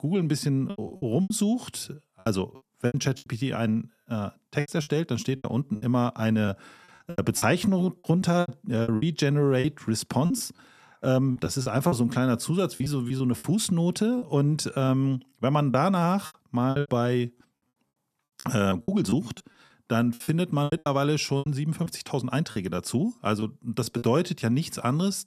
Google ein bisschen rumsucht, also wenn ChatGPT einen äh, Text erstellt, dann steht da unten immer eine äh, Bezeichnung drunter, äh, Regenerate Response. Ähm, das ist einfach so ein kleiner Zusatz, wie so, wie so eine Fußnote. Und ähm, wenn man danach mal bei Google sucht, dann findet man mittlerweile schon 57.000 Einträge dazu. Also das bedeutet ja nichts anderes.